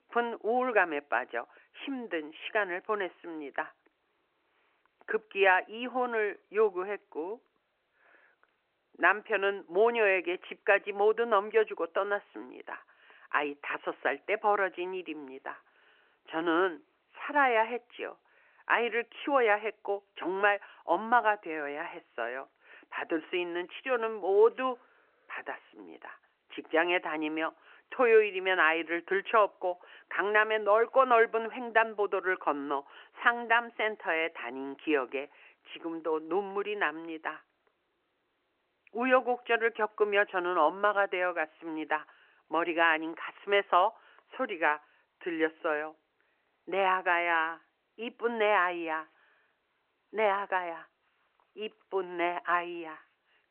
우울감에 빠져 힘든 시간을 보냈습니다. 급기야 이혼을 요구했고 남편은 모녀에게 집까지 모두 넘겨주고 떠났습니다. 아이 다섯 살때 벌어진 일입니다. 저는 살아야 했지요. 아이를 키워야 했고 정말 엄마가 되어야 했어요. 받을 수 있는 치료는 모두 받았습니다. 직장에 다니며 토요일이면 아이를 들쳐 업고 강남의 넓고 넓은 횡단보도를 건너 상담센터에 다닌 기억에 지금도 눈물이 납니다. 우여곡절을 겪으며 저는 엄마가 되어갔습니다. 머리가 아닌 가슴에서 소리가 들렸어요. 내 아가야, 이쁜 내 아이야. 내 아가야, 이쁜 내 아이야.